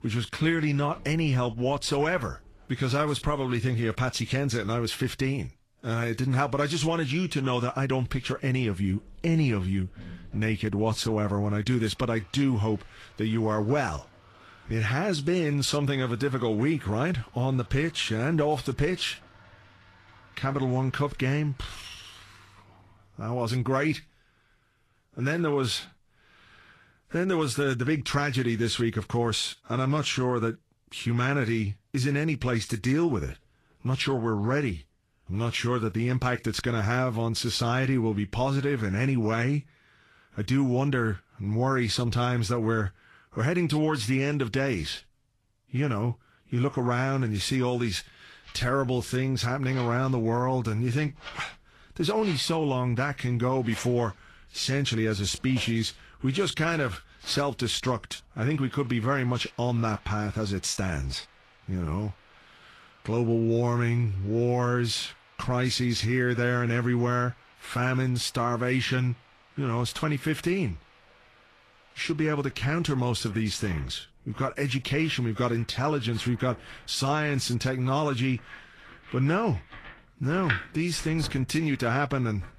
which was clearly not any help whatsoever because I was probably thinking of Patsy Kensett and I was 15, and it didn't help. But I just wanted you to know that I don't picture any of you, any of you naked whatsoever when i do this but i do hope that you are well it has been something of a difficult week right on the pitch and off the pitch capital one cup game pfft, that wasn't great and then there was then there was the, the big tragedy this week of course and i'm not sure that humanity is in any place to deal with it i'm not sure we're ready i'm not sure that the impact it's going to have on society will be positive in any way I do wonder and worry sometimes that we're, we're heading towards the end of days. You know, you look around and you see all these terrible things happening around the world, and you think, well, there's only so long that can go before, essentially, as a species, we just kind of self destruct. I think we could be very much on that path as it stands. You know, global warming, wars, crises here, there, and everywhere, famine, starvation you know it's 2015 we should be able to counter most of these things we've got education we've got intelligence we've got science and technology but no no these things continue to happen and